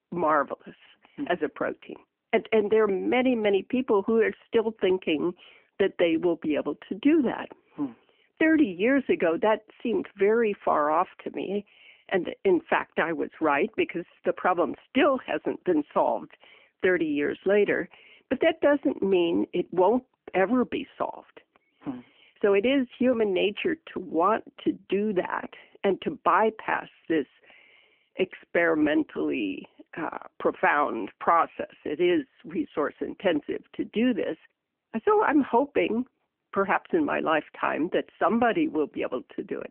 marvelous mm. as a protein. And, and there are many, many people who are still thinking that they will be able to do that. Mm. 30 years ago, that seemed very far off to me. And in fact, I was right because the problem still hasn't been solved 30 years later. But that doesn't mean it won't ever be solved. Mm. So it is human nature to want to do that and to bypass this experimentally uh, profound process. It is resource intensive to do this. So I'm hoping perhaps in my lifetime that somebody will be able to do